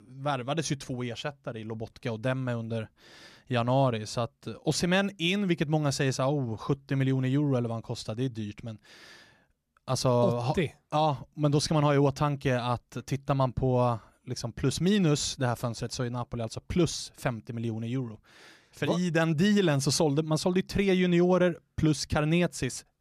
värvades ju två ersättare i Lobotka och Demme under januari. Så att, och se in, vilket många säger så oh, 70 miljoner euro eller vad han kostade, det är dyrt men alltså, 80? Ha, ja, men då ska man ha i åtanke att tittar man på Liksom plus minus det här fönstret så är Napoli alltså plus 50 miljoner euro. För Va? i den dealen så sålde man sålde ju tre juniorer plus Carnezis